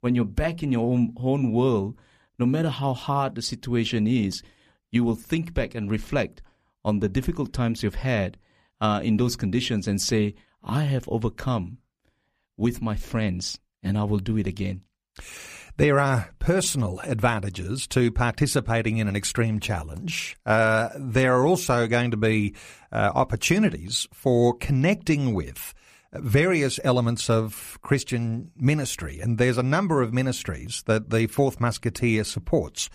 When you're back in your own own world, no matter how hard the situation is, you will think back and reflect on the difficult times you've had uh, in those conditions and say, "I have overcome with my friends, and I will do it again." There are personal advantages to participating in an extreme challenge. Uh, there are also going to be uh, opportunities for connecting with various elements of Christian ministry, and there's a number of ministries that the Fourth Musketeer supports.